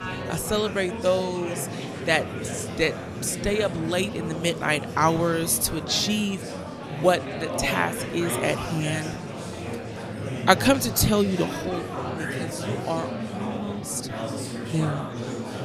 i celebrate those that that stay up late in the midnight hours to achieve what the task is at hand. I come to tell you to hold on because you are almost there.